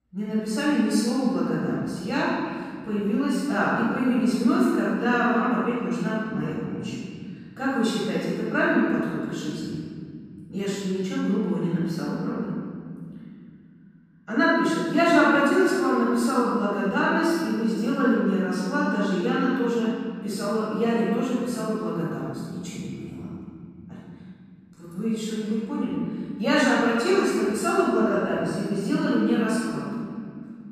Не написали ни слова благодарность. Я... Появилась, а, и появились вновь, когда вам опять нужна моя помощь. Как вы считаете, это правильный подход к жизни? Я же ничего грубого не написала, правда? Она пишет: Я же обратилась к вам, написала благодарность, и вы сделали мне расклад. Даже Яна тоже писала, Яне тоже писала благодарность. Ничего не поняла. Вот вы что-нибудь поняли? Я же обратилась, написала благодарность, и вы сделали мне расклад.